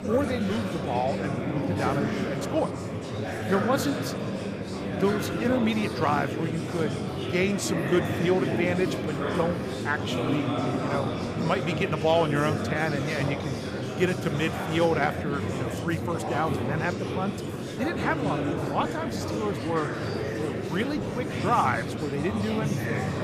or they moved the ball and moved it down and, and scored there wasn't those intermediate drives where you could gain some good field advantage, but don't actually, you know, you might be getting the ball in your own 10 and you and you can get it to midfield after, you know, three first downs and then have to punt. They didn't have a lot of those. A lot of times the Steelers were were really quick drives where they didn't do anything